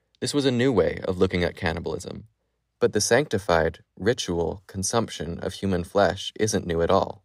this was a new way of looking at cannibalism. But the sanctified, ritual consumption of human flesh isn't new at all.